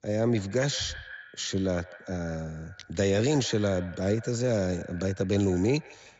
היה מפגש... של הדיירים של הבית הזה, הבית הבינלאומי,